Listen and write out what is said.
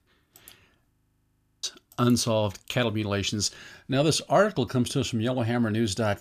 unsolved cattle mutilations now this article comes to us from